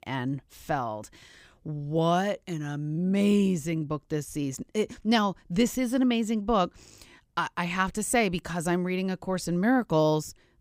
N Feld. What an amazing book this season. It, now, this is an amazing book. I, I have to say, because I'm reading A Course in Miracles,